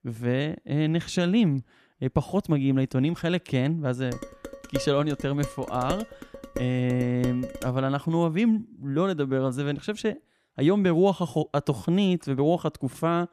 ונכשלים, פחות מגיעים לעיתונים, חלק כן, ואז... זה כישלון יותר מפואר, אבל אנחנו אוהבים לא לדבר על זה, ואני חושב שהיום ברוח התוכנית וברוח התקופה,